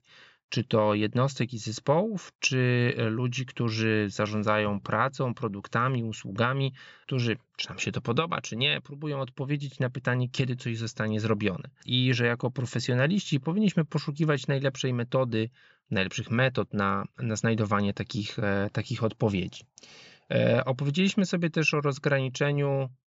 Czy to jednostek i zespołów, czy ludzi, którzy zarządzają pracą, produktami, usługami, którzy, czy nam się to podoba, czy nie, próbują odpowiedzieć na pytanie, kiedy coś zostanie zrobione. I że jako profesjonaliści powinniśmy poszukiwać najlepszej metody, najlepszych metod na, na znajdowanie takich, e, takich odpowiedzi. E, opowiedzieliśmy sobie też o rozgraniczeniu